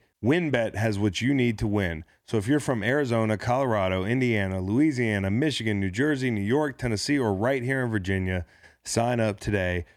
WinBet has what you need to win. So if you're from Arizona, Colorado, Indiana, Louisiana, Michigan, New Jersey, New York, Tennessee, or right here in Virginia, sign up today